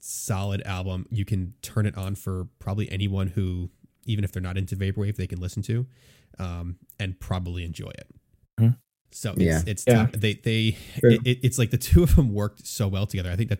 solid album. You can turn it on for probably anyone who, even if they're not into vaporwave, they can listen to, um, and probably enjoy it. Huh? So it's yeah. it's yeah. T- they they it, it, it's like the two of them worked so well together. I think that